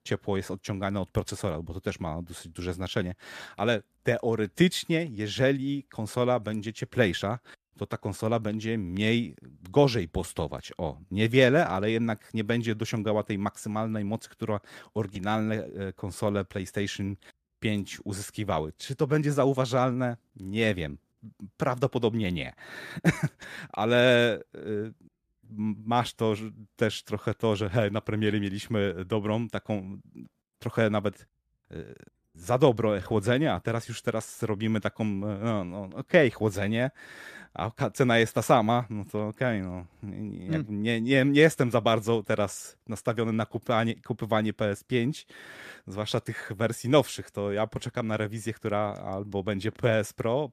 ciepło jest odciągane od procesora, bo to też ma dosyć duże znaczenie. Ale teoretycznie, jeżeli konsola będzie cieplejsza, to ta konsola będzie mniej, gorzej postować. O, niewiele, ale jednak nie będzie dosiągała tej maksymalnej mocy, którą oryginalne konsole PlayStation 5 uzyskiwały. Czy to będzie zauważalne? Nie wiem prawdopodobnie nie. Ale y, masz to że, też trochę to, że na premierie mieliśmy dobrą taką trochę nawet y- za dobro chłodzenie, a teraz już teraz robimy taką, no, no okej okay, chłodzenie, a cena jest ta sama, no to okej, okay, no. nie, nie, nie, nie jestem za bardzo teraz nastawiony na kupanie, kupowanie PS5, zwłaszcza tych wersji nowszych, to ja poczekam na rewizję, która albo będzie PS Pro